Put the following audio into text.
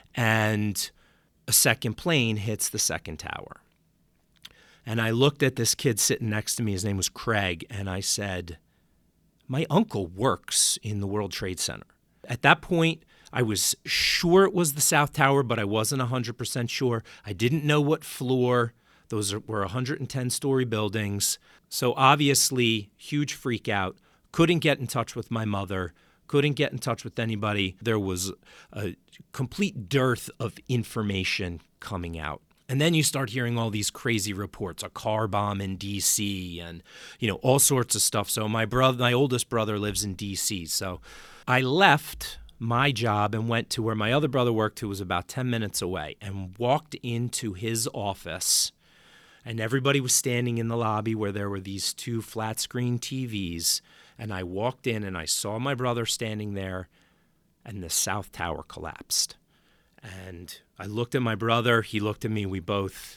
and a second plane hits the second tower. And I looked at this kid sitting next to me, his name was Craig, and I said, My uncle works in the World Trade Center. At that point, I was sure it was the South Tower, but I wasn't 100% sure. I didn't know what floor those were 110-story buildings. So obviously, huge freak out, couldn't get in touch with my mother, couldn't get in touch with anybody. There was a complete dearth of information coming out. And then you start hearing all these crazy reports, a car bomb in DC and, you know, all sorts of stuff. So my brother, my oldest brother lives in DC, so I left my job and went to where my other brother worked, who was about 10 minutes away, and walked into his office. And everybody was standing in the lobby where there were these two flat screen TVs. And I walked in and I saw my brother standing there, and the South Tower collapsed. And I looked at my brother, he looked at me, we both